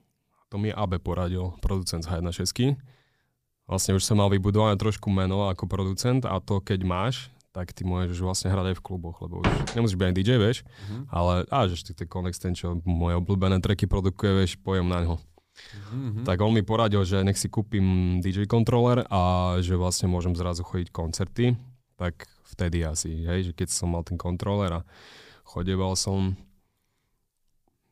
to mi ABE poradil, producent z H16. Vlastne už som mal vybudované trošku meno ako producent a to, keď máš tak ty môžeš vlastne hrať aj v kluboch, lebo už nemusíš byť aj DJ, vieš. Uh -huh. Ale, a že ty, ty konex ten, čo moje obľúbené tracky produkuje, vieš, pojem na ňo. Uh -huh. Tak on mi poradil, že nech si kúpim DJ kontroler a že vlastne môžem zrazu chodiť koncerty. Tak vtedy asi, hej, že keď som mal ten kontroler a chodeval som.